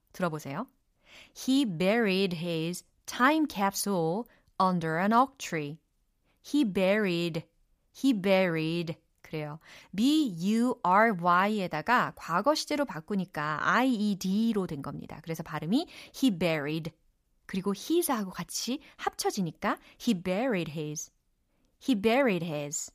들어보세요. He buried his time capsule under an oak tree. He buried, he buried. 그래요. B U R Y에다가 과거 시제로 바꾸니까 I E D로 된 겁니다. 그래서 발음이 he buried. 그리고 his 하고 같이 합쳐지니까 he buried, he buried his, he buried his,